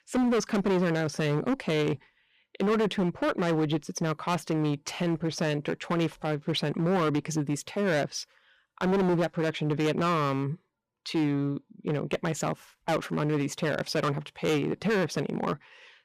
Some of those companies are now saying, "Okay, in order to import my widgets, it's now costing me 10% or 25% more because of these tariffs. I'm going to move that production to Vietnam." To you know, get myself out from under these tariffs, I don't have to pay the tariffs anymore.